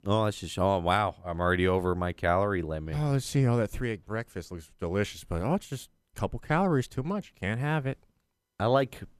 Oh, that's just oh wow, I'm already over my calorie limit. Oh let's see, all that three egg breakfast looks delicious, but oh it's just a couple calories too much. Can't have it. I like